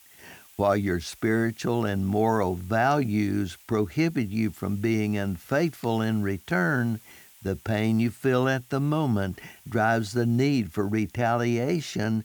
While your spiritual and moral values prohibit you from being unfaithful in return, the pain you feel at the moment drives the need for retaliation